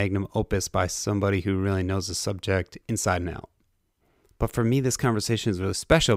opus by somebody who really knows the subject inside and out. But for me, this conversation is really special